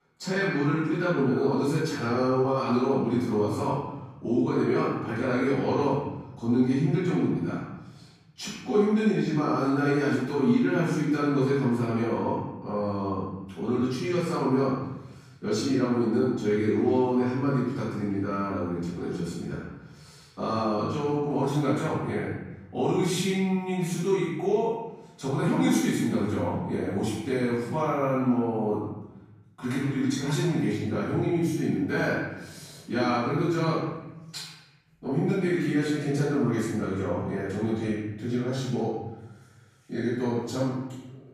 차에 물을 뿌리다 보면은 어느새 장화 안으로 물이 들어와서 오후가 되면 발가락이 얼어 걷는 게 힘들 정도입니다. 춥고 힘든 일이지만 이 나이에 아직도 일을 할수 있다는 것에 감사하며, 어, 오늘도 추위와 싸우며 열심히 일하고 있는 저에게 응원의 한마디 부탁드립니다. 라고 이렇게 보내주셨습니다. 어, 조금 어르신 같죠? 예. 어르신일 수도 있고, 저보다 형일 수도 있습니다. 그죠? 예. 50대 후반 뭐, 그렇게들또 일찍 하시는 분이 계시니까 형님일 수도 있는데, 야, 그래도 저, 너무 힘든데 이렇게 일하시는 게 괜찮은지 모르겠습니다. 그죠? 예, 정년퇴직을 하시고 이렇게 또참